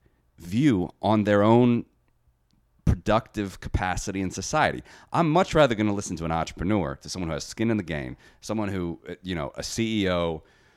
view on their own productive capacity in society i'm much rather going to listen to an entrepreneur to someone who has skin in the game someone who you know a ceo